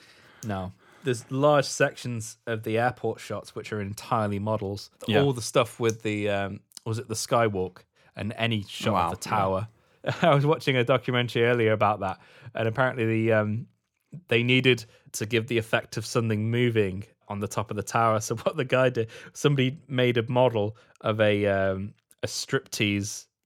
No. There's large sections of the airport shots which are entirely models. Yeah. All the stuff with the. Um, was it the skywalk and any shot oh, wow. of the tower yeah. i was watching a documentary earlier about that and apparently the um they needed to give the effect of something moving on the top of the tower so what the guy did somebody made a model of a um a striptease